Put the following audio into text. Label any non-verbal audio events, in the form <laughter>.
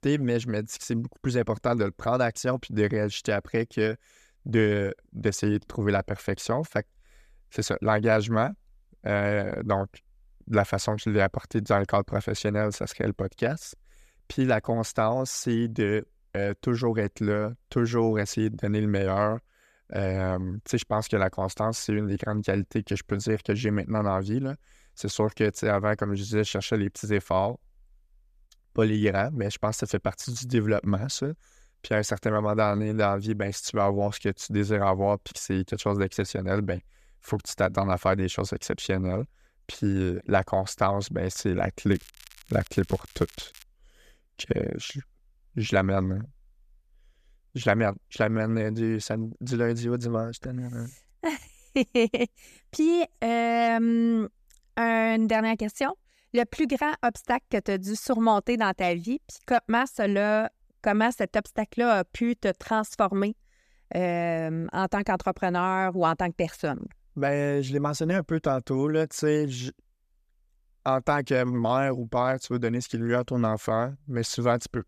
mais je me m'ai dis que c'est beaucoup plus important de le prendre en action puis de réajuster après que de, d'essayer de trouver la perfection. Fait C'est ça. L'engagement, euh, donc, de la façon que je l'ai apporté dans le cadre professionnel, ça serait le podcast. Puis la constance, c'est de euh, toujours être là, toujours essayer de donner le meilleur. Euh, je pense que la constance, c'est une des grandes qualités que je peux dire que j'ai maintenant dans la vie. Là. C'est sûr que avant, comme je disais, je cherchais les petits efforts. Pas les grands, mais je pense que ça fait partie du développement, ça. Puis à un certain moment d'année dans la vie, ben, si tu veux avoir ce que tu désires avoir puis que c'est quelque chose d'exceptionnel, il ben, faut que tu t'attendes à faire des choses exceptionnelles. Puis la constance, ben, c'est la clé. La clé pour tout. Que je, je l'amène. Hein. Je la merde. Je mène du, du lundi au dimanche. <laughs> puis, euh, une dernière question. Le plus grand obstacle que tu as dû surmonter dans ta vie, puis comment, cela, comment cet obstacle-là a pu te transformer euh, en tant qu'entrepreneur ou en tant que personne? Bien, je l'ai mentionné un peu tantôt. Là, je, en tant que mère ou père, tu veux donner ce qu'il lui à ton enfant, mais souvent, tu peux.